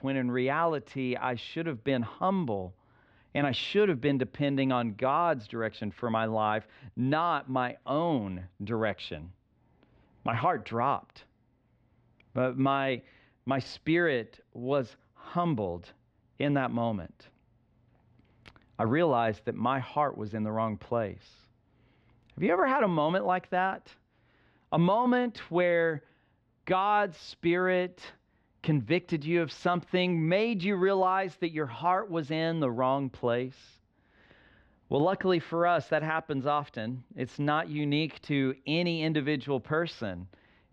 when in reality I should have been humble and I should have been depending on God's direction for my life, not my own direction. My heart dropped, but my, my spirit was humbled. In that moment, I realized that my heart was in the wrong place. Have you ever had a moment like that? A moment where God's Spirit convicted you of something, made you realize that your heart was in the wrong place? Well, luckily for us, that happens often. It's not unique to any individual person,